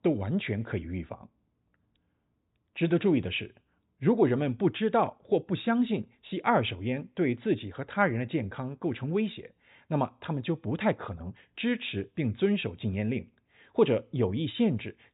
都完全可以预防。值得注意的是。如果人们不知道或不相信吸二手烟对自己和他人的健康构成威胁，那么他们就不太可能支持并遵守禁烟令，或者有意限制